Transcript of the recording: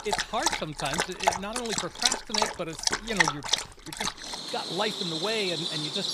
it's hard sometimes. It not only procrastinate, but it's you know you're you're just. Got life in the way, and, and you just